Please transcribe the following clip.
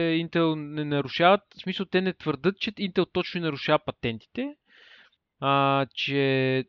Intel не нарушават, в смисъл те не твърдят, че Intel точно нарушава патентите, а че